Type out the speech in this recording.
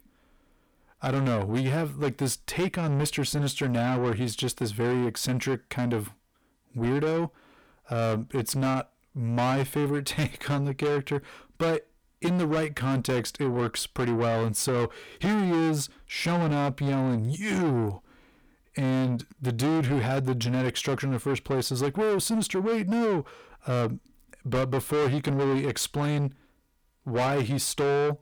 I don't know. We have like this take on Mr. Sinister now where he's just this very eccentric kind of weirdo. Um, it's not my favorite take on the character, but in the right context, it works pretty well. And so here he is showing up yelling, You! And the dude who had the genetic structure in the first place is like, Whoa, Sinister, wait, no! Uh, but before he can really explain why he stole